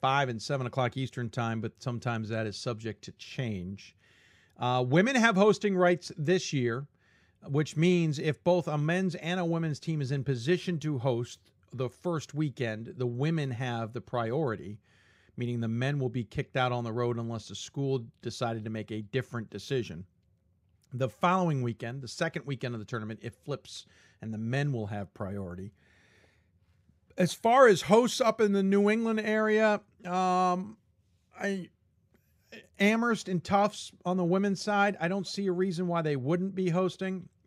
five and seven o'clock Eastern time, but sometimes that is subject to change. Uh, women have hosting rights this year, which means if both a men's and a women's team is in position to host the first weekend, the women have the priority, meaning the men will be kicked out on the road unless the school decided to make a different decision. The following weekend, the second weekend of the tournament, it flips and the men will have priority. As far as hosts up in the New England area, um, I. Amherst and Tufts on the women's side. I don't see a reason why they wouldn't be hosting,